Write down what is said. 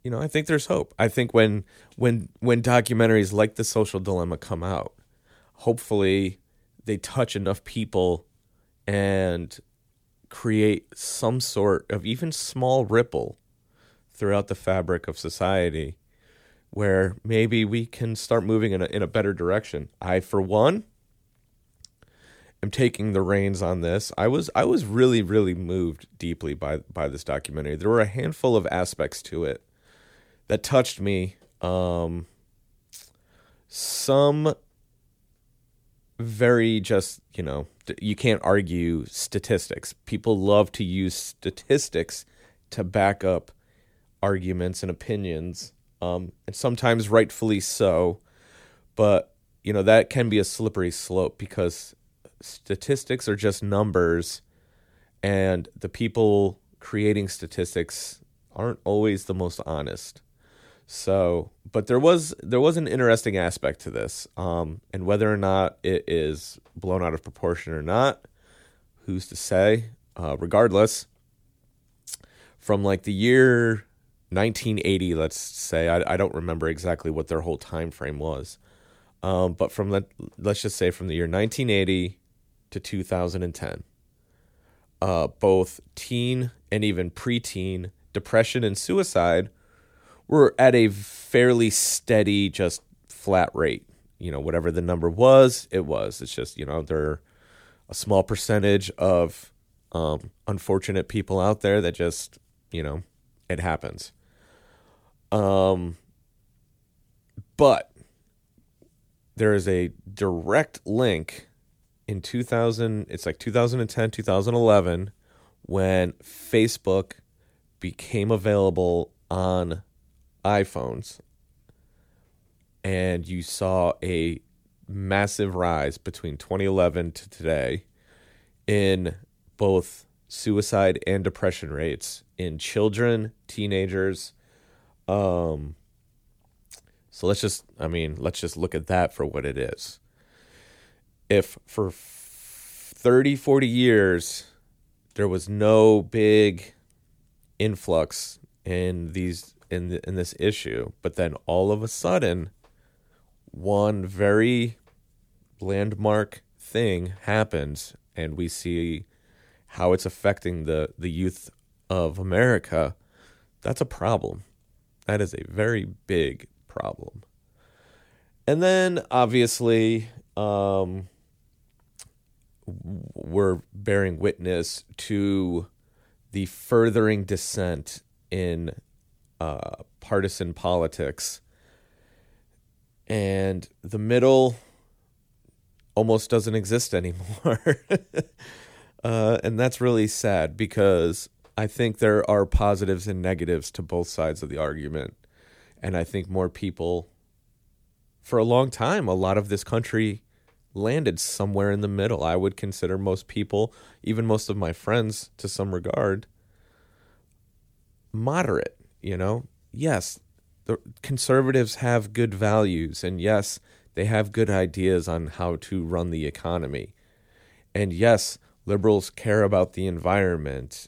you know, I think there's hope. I think when when when documentaries like the social dilemma come out, hopefully they touch enough people and create some sort of even small ripple throughout the fabric of society where maybe we can start moving in a, in a better direction. I for one am taking the reins on this. I was I was really, really moved deeply by by this documentary. There were a handful of aspects to it. That touched me. Um, some very just, you know, you can't argue statistics. People love to use statistics to back up arguments and opinions, um, and sometimes rightfully so. But, you know, that can be a slippery slope because statistics are just numbers, and the people creating statistics aren't always the most honest. So, but there was there was an interesting aspect to this, um, and whether or not it is blown out of proportion or not, who's to say? Uh, regardless, from like the year 1980, let's say I, I don't remember exactly what their whole time frame was, um, but from the, let's just say from the year 1980 to 2010, uh, both teen and even preteen depression and suicide we're at a fairly steady just flat rate. You know, whatever the number was, it was. It's just, you know, there are a small percentage of um, unfortunate people out there that just, you know, it happens. Um but there is a direct link in 2000, it's like 2010, 2011 when Facebook became available on iPhones and you saw a massive rise between 2011 to today in both suicide and depression rates in children, teenagers um so let's just i mean let's just look at that for what it is if for f- 30 40 years there was no big influx in these in, the, in this issue, but then all of a sudden, one very landmark thing happens, and we see how it's affecting the, the youth of America. That's a problem. That is a very big problem. And then obviously, um, we're bearing witness to the furthering dissent in. Uh, partisan politics and the middle almost doesn't exist anymore. uh, and that's really sad because I think there are positives and negatives to both sides of the argument. And I think more people, for a long time, a lot of this country landed somewhere in the middle. I would consider most people, even most of my friends to some regard, moderate. You know, yes, the conservatives have good values. And yes, they have good ideas on how to run the economy. And yes, liberals care about the environment